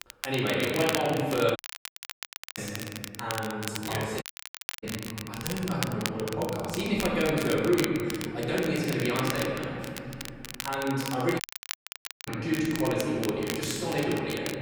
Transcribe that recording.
Anyway, it went on for like minutes. And oh, yeah. I was sitting I don't think I can record a podcast. Even if I go into a room, I don't think it's going to be ice enough. And I really good quality audio, just solid audio.